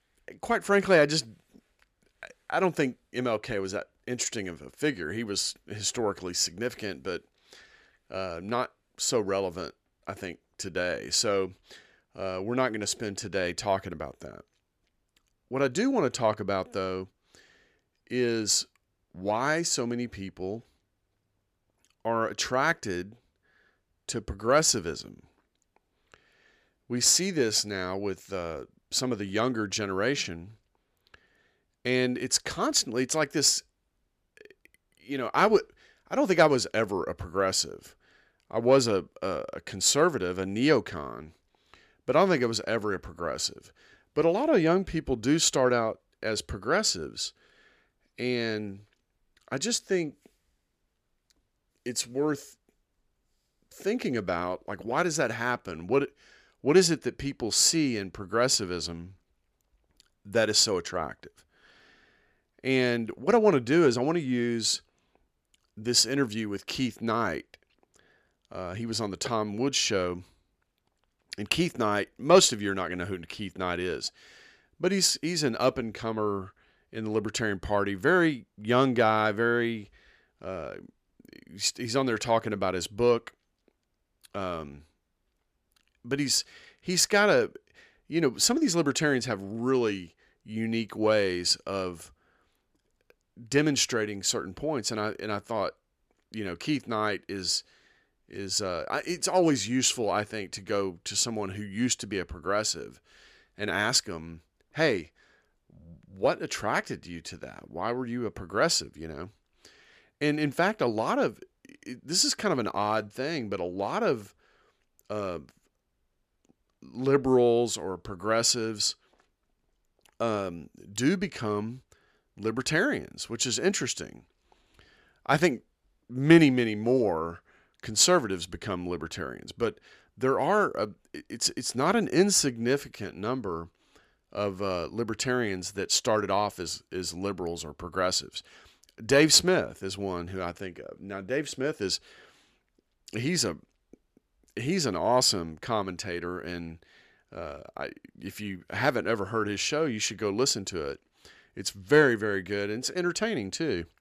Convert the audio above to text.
quite frankly, I just I don't think MLK was that interesting of a figure. He was historically significant, but uh, not so relevant, I think, today. So uh, we're not going to spend today talking about that. What I do want to talk about, though, is why so many people are attracted, to progressivism we see this now with uh, some of the younger generation and it's constantly it's like this you know i would i don't think i was ever a progressive i was a, a, a conservative a neocon but i don't think i was ever a progressive but a lot of young people do start out as progressives and i just think it's worth Thinking about like why does that happen? What what is it that people see in progressivism that is so attractive? And what I want to do is I want to use this interview with Keith Knight. Uh, he was on the Tom Woods show, and Keith Knight. Most of you are not going to know who Keith Knight is, but he's he's an up and comer in the Libertarian Party. Very young guy. Very uh, he's on there talking about his book. Um, but he's, he's got a, you know, some of these libertarians have really unique ways of demonstrating certain points. And I, and I thought, you know, Keith Knight is, is, uh, I, it's always useful I think to go to someone who used to be a progressive and ask them, Hey, what attracted you to that? Why were you a progressive? You know? And in fact, a lot of, this is kind of an odd thing, but a lot of uh, liberals or progressives um, do become libertarians, which is interesting. I think many, many more conservatives become libertarians, but there are, a, it's, it's not an insignificant number of uh, libertarians that started off as, as liberals or progressives. Dave Smith is one who I think of. Now, Dave Smith is, he's, a, he's an awesome commentator. And uh, I, if you haven't ever heard his show, you should go listen to it. It's very, very good and it's entertaining too.